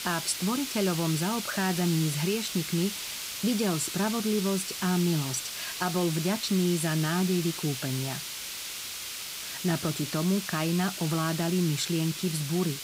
a v stvoriteľovom zaobchádzaní s hriešnikmi videl spravodlivosť a milosť a bol vďačný za nádej vykúpenia. Naproti tomu, Kajna ovládali myšlienky vzbúry.